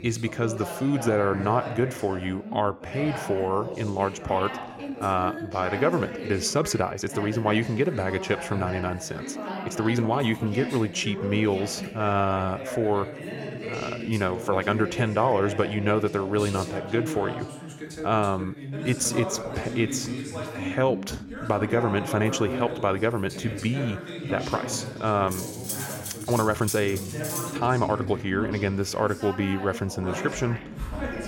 is because the foods that are not good for you are paid for in large part. Uh, by the government it is subsidized it's the reason why you can get a bag of chips for 99 cents it's the reason why you can get really cheap meals uh, for uh, you know for like under $10 but you know that they're really not that good for you um, it's it's it's helped by the government financially helped by the government to be that price um, i want to reference a time article here and again this article will be referenced in the description